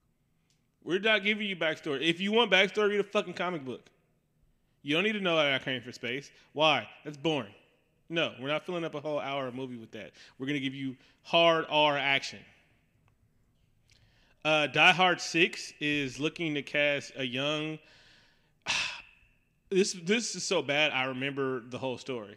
We're not giving you backstory. If you want backstory, read a fucking comic book. You don't need to know that I came for space. Why? That's boring. No, we're not filling up a whole hour of movie with that. We're going to give you hard-R action. Uh, Die Hard 6 is looking to cast a young... This this is so bad. I remember the whole story.